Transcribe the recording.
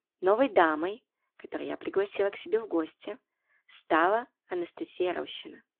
Новой дамой, которую я пригласила к себе в гости, стала Анастасия Рощина.